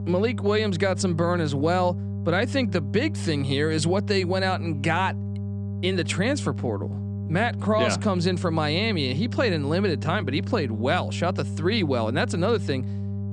malik williams got some burn as well but i think the big thing here is what they went out and got in the transfer portal matt cross yeah. comes in from miami and he played in limited time but he played well shot the three well and that's another thing